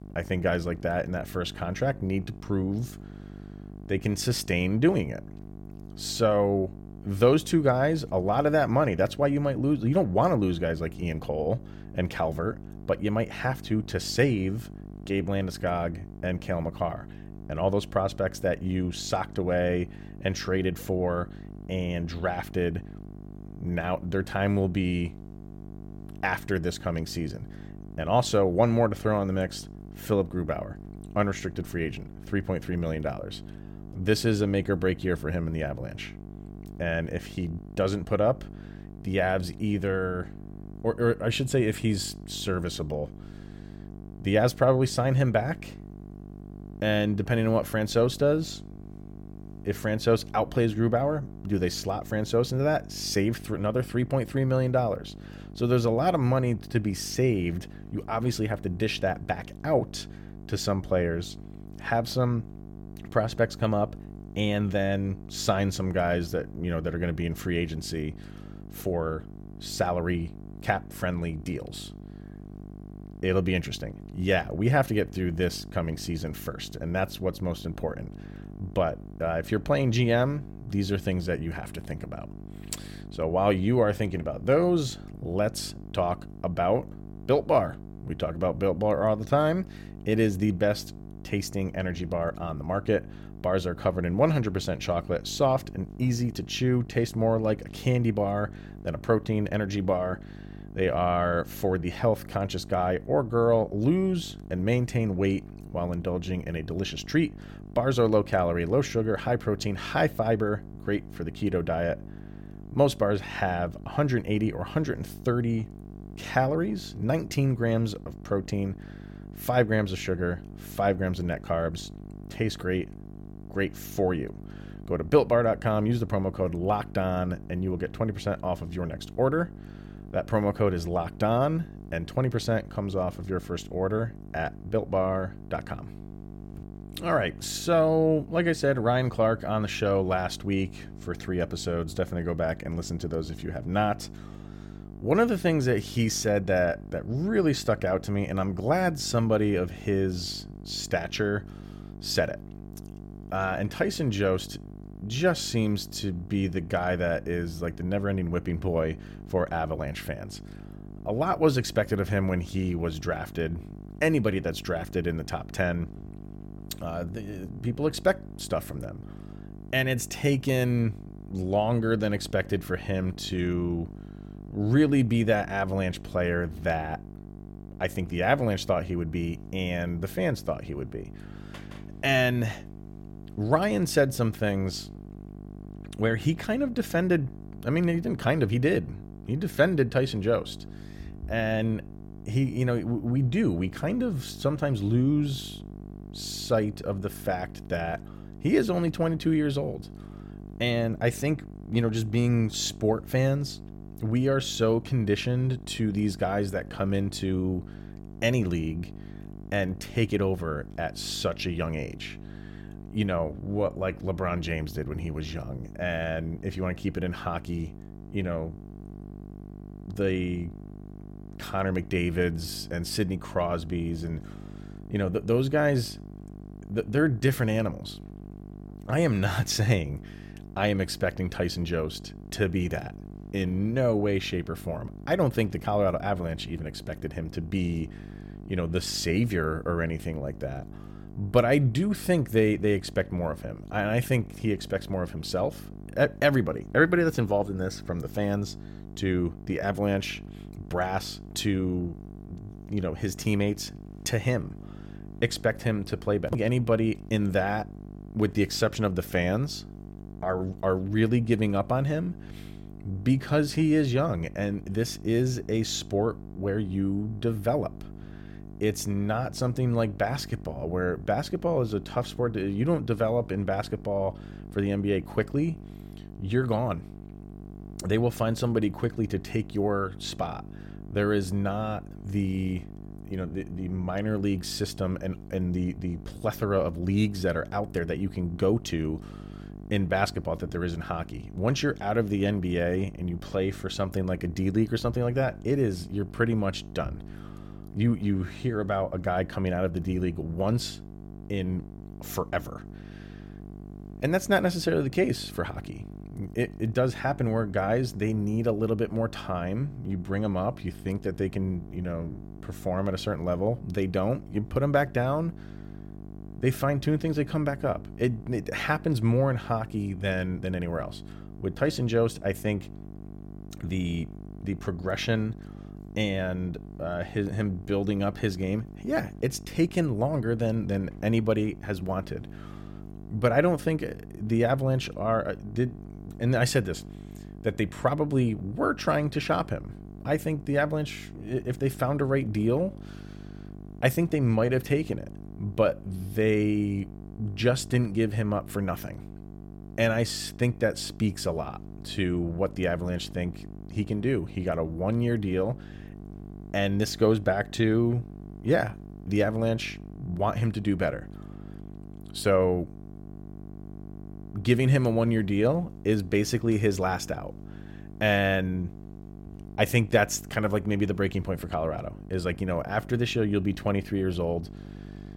i think guys like that in that first contract need to prove they can sustain doing it so those two guys a lot of that money that's why you might lose you don't want to lose guys like ian cole and calvert but you might have to to save gabe landeskog and cal mccar and all those prospects that you socked away and traded for and drafted now their time will be after this coming season. And also, one more to throw on the mix: Philip Grubauer, unrestricted free agent, $3.3 million. This is a make or break year for him in the Avalanche. And if he doesn't put up, the Avs either or, or I should say if he's serviceable, the Avs probably sign him back. And depending on what Francos does. If Francos outplays Grubauer, do they slot Francos into that? Save th- another three point three million dollars. So there's a lot of money to be saved. You obviously have to dish that back out to some players, have some prospects come up, and then sign some guys that you know that are going to be in free agency for salary cap friendly deals. It'll be interesting. Yeah, we have to get through this coming season first, and that's what's most important. But uh, if you're playing gm these are things that you have to think about so while you are thinking about those let's talk about built bar we talk about built bar all the time it is the best tasting energy bar on the market bars are covered in 100% chocolate soft and easy to chew taste more like a candy bar than a protein energy bar they are for the health conscious guy or girl lose and maintain weight while indulging in a delicious treat bars are low calorie low sugar high protein high fiber great for the keto diet most bars have 180 or 130 calories 19 grams of protein 5 grams of sugar 5 grams of net carbs taste great great for you go to builtbar.com use the promo code locked and you will get 20% off of your next order that promo code is locked on and 20% comes off of your first order at builtbar.com all right, so like I said, Ryan Clark on the show last week for three episodes. Definitely go back and listen to those if you have not. One of the things that he said that that really stuck out to me, and I'm glad somebody of his stature said it. Uh, and Tyson Jost just seems to be the guy that is like the never ending whipping boy for Avalanche fans. A lot was expected of him when he was drafted. Anybody that's drafted in the top ten uh the, people expect stuff from them and it's taken longer than expected for him to really be that avalanche player that i think the avalanche thought he would be and the fans thought he would be and ryan said some things where he kind of defended i mean he didn't kind of he did he defended tyson jost and he you know we do we kind of sometimes lose Sight of the fact that he is only 22 years old. And I think, you know, just being sport fans, we are so conditioned to these guys that come into any league and take it over at such a young age. You know, what like LeBron James did when he was young. And if you want to keep it in hockey, you know, the Connor McDavids and Sidney Crosby's and, you know, th- those guys. They're different animals. I am not saying I am expecting Tyson Jost to be that in no way, shape or form. I don't think the Colorado Avalanche even expected him to be, you know the savior or anything like that. But I do think they they expect more of him. And I think he expects more of himself, everybody, everybody that's involved in this, from the fans to the Avalanche, brass to you know his teammates to him. Expect him to play better. I think anybody in that, with the exception of the fans, are are really giving up on him because he is young and this is a sport where you develop. It's not something like basketball where basketball is a tough sport. To, you don't develop in basketball for the NBA quickly. You're gone. They will find somebody quickly to take your spot. There is not the. You know, the, the minor league system and and the the plethora of leagues that are out there that you can go to in basketball that there is isn't hockey. Once you're out of the NBA and you play for something like a D-League or something like that, it is you're pretty much done. You you hear about a guy coming out of the D-League once in forever. And that's not necessarily the case for hockey. It, it does happen where guys they need a little bit more time you bring them up you think that they can you know perform at a certain level they don't you put them back down they fine tune things they come back up it, it happens more in hockey than than anywhere else with tyson jost i think the the progression and uh his, him building up his game yeah it's taken longer than than anybody has wanted but i don't think the avalanche are did and I said this that they probably were trying to shop him. I think the Avalanche, if they found a the right deal, I think they might have taken it, but they just didn't give him up for nothing. And I think that speaks a lot to what the Avalanche think he can do. He got a one year deal, and this goes back to yeah, the Avalanche want him to do better. So giving him a 1-year deal is basically his last out and i think that's kind of like maybe the breaking point for Colorado is like you know after this year you'll be 23 years old